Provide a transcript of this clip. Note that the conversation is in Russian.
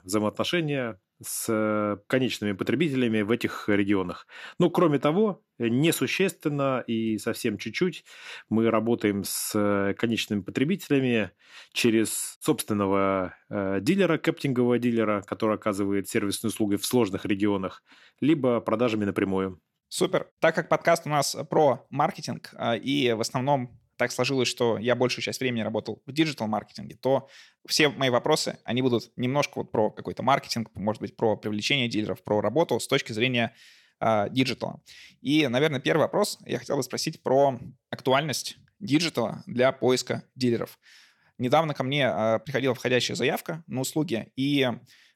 взаимоотношения с конечными потребителями в этих регионах. Но, кроме того, несущественно и совсем чуть-чуть мы работаем с конечными потребителями через собственного дилера, кэптингового дилера, который оказывает сервисные услуги в сложных регионах, либо продажами напрямую. Супер. Так как подкаст у нас про маркетинг и в основном так сложилось, что я большую часть времени работал в диджитал-маркетинге, то все мои вопросы они будут немножко вот про какой-то маркетинг, может быть, про привлечение дилеров, про работу с точки зрения диджитала. И, наверное, первый вопрос я хотел бы спросить про актуальность диджитала для поиска дилеров. Недавно ко мне приходила входящая заявка на услуги, и